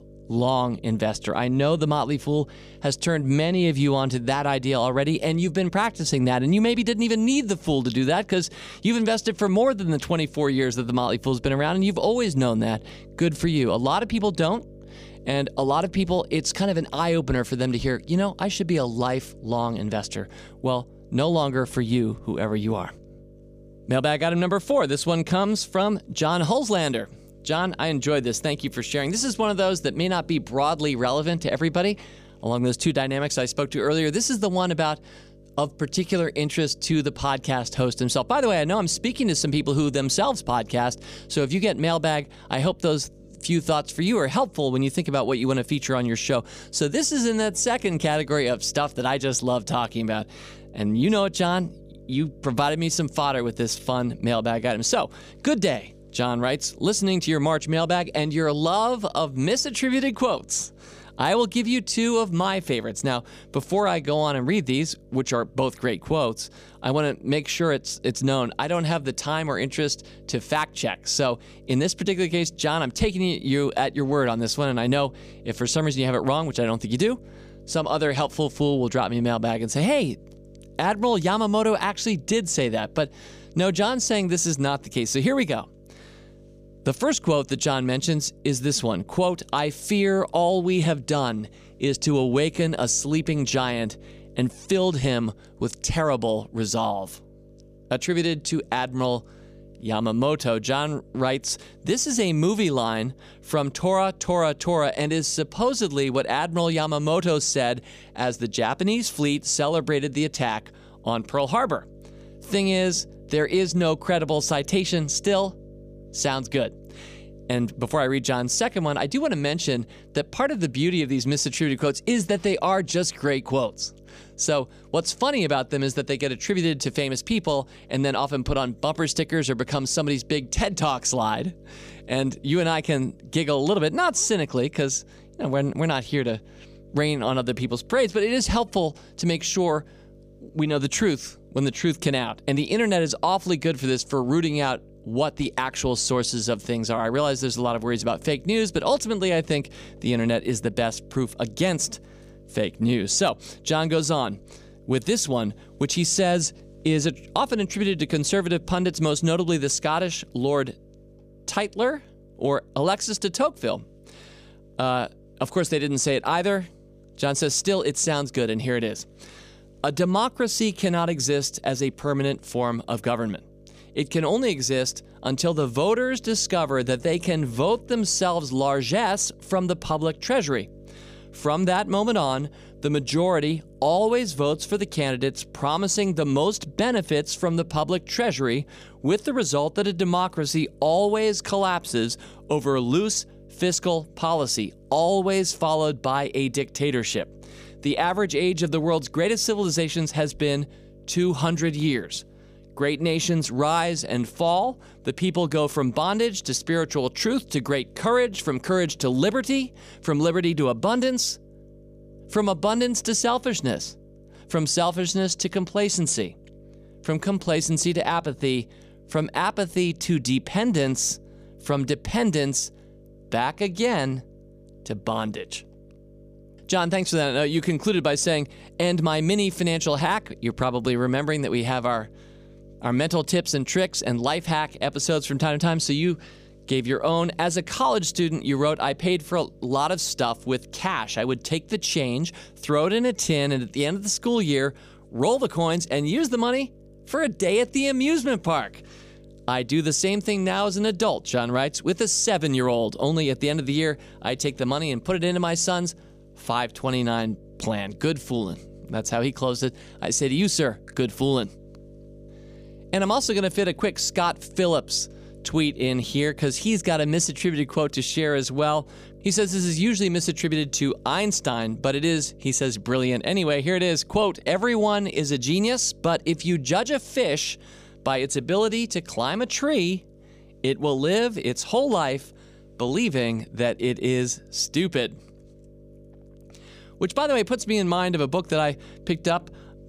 investor i know the motley fool has turned many of you onto that idea already and you've been practicing that and you maybe didn't even need the fool to do that because you've invested for more than the 24 years that the motley fool's been around and you've always known that good for you a lot of people don't and a lot of people it's kind of an eye-opener for them to hear you know i should be a lifelong investor well no longer for you whoever you are mailbag item number four this one comes from john holzlander john i enjoyed this thank you for sharing this is one of those that may not be broadly relevant to everybody along those two dynamics i spoke to earlier this is the one about of particular interest to the podcast host himself by the way i know i'm speaking to some people who themselves podcast so if you get mailbag i hope those few thoughts for you are helpful when you think about what you want to feature on your show so this is in that second category of stuff that i just love talking about and you know it john you provided me some fodder with this fun mailbag item so good day john writes listening to your march mailbag and your love of misattributed quotes i will give you two of my favorites now before i go on and read these which are both great quotes i want to make sure it's it's known i don't have the time or interest to fact check so in this particular case john i'm taking you at your word on this one and i know if for some reason you have it wrong which i don't think you do some other helpful fool will drop me a mailbag and say hey admiral yamamoto actually did say that but no john's saying this is not the case so here we go the first quote that john mentions is this one quote i fear all we have done is to awaken a sleeping giant and filled him with terrible resolve attributed to admiral yamamoto john writes this is a movie line from tora tora tora and is supposedly what admiral yamamoto said as the japanese fleet celebrated the attack on pearl harbor thing is there is no credible citation still sounds good and before i read john's second one i do want to mention that part of the beauty of these misattributed quotes is that they are just great quotes so what's funny about them is that they get attributed to famous people and then often put on bumper stickers or become somebody's big TED Talk slide. And you and I can giggle a little bit, not cynically because you know, we're not here to rain on other people's praise, but it is helpful to make sure we know the truth when the truth can out. And the internet is awfully good for this for rooting out what the actual sources of things are. I realize there's a lot of worries about fake news, but ultimately, I think the internet is the best proof against. Fake news. So John goes on with this one, which he says is often attributed to conservative pundits, most notably the Scottish Lord Titler or Alexis de Tocqueville. Uh, of course, they didn't say it either. John says, still, it sounds good, and here it is. A democracy cannot exist as a permanent form of government. It can only exist until the voters discover that they can vote themselves largesse from the public treasury. From that moment on, the majority always votes for the candidates promising the most benefits from the public treasury, with the result that a democracy always collapses over loose fiscal policy, always followed by a dictatorship. The average age of the world's greatest civilizations has been 200 years. Great nations rise and fall. The people go from bondage to spiritual truth to great courage, from courage to liberty, from liberty to abundance, from abundance to selfishness, from selfishness to complacency, from complacency to apathy, from apathy to dependence, from dependence back again to bondage. John, thanks for that. You concluded by saying, and my mini financial hack. You're probably remembering that we have our. Our mental tips and tricks and life hack episodes from time to time. So you gave your own. As a college student, you wrote, I paid for a lot of stuff with cash. I would take the change, throw it in a tin, and at the end of the school year, roll the coins and use the money for a day at the amusement park. I do the same thing now as an adult, John writes, with a seven year old. Only at the end of the year, I take the money and put it into my son's 529 plan. Good fooling. That's how he closed it. I say to you, sir, good fooling and i'm also going to fit a quick scott phillips tweet in here because he's got a misattributed quote to share as well he says this is usually misattributed to einstein but it is he says brilliant anyway here it is quote everyone is a genius but if you judge a fish by its ability to climb a tree it will live its whole life believing that it is stupid which by the way puts me in mind of a book that i picked up